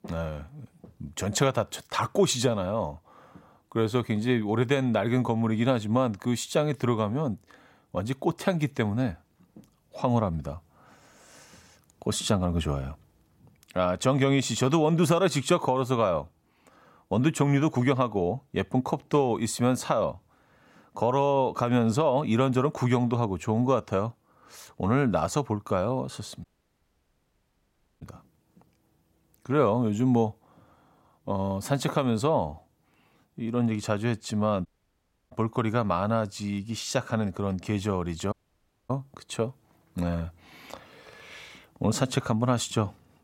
전체가 다다 다 꽃이잖아요. 그래서 굉장히 오래된 낡은 건물이긴 하지만 그 시장에 들어가면 완전 꽃향기 때문에 황홀합니다. 꽃시장 가는 거 좋아요. 아, 정경희 씨. 저도 원두 사러 직접 걸어서 가요. 원두 종류도 구경하고 예쁜 컵도 있으면 사요. 걸어가면서 이런저런 구경도 하고 좋은 것 같아요. 오늘 나서 볼까요? 썼습니다. 그래요. 요즘 뭐, 어, 산책하면서 이런 얘기 자주 했지만 볼거리가 많아지기 시작하는 그런 계절이죠, 그렇죠? 네. 오늘 산책 한번 하시죠.